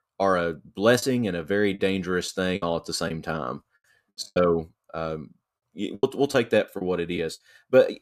are are a blessing and a very dangerous thing all at the same time. So um, we'll we'll take that for what it is. But